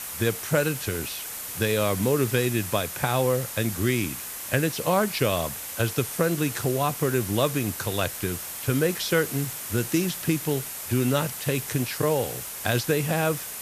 They're predators, they are motivated by power and greed. And it's our job as the friendly, cooperative, loving collective to make certain that these people do not take control as they have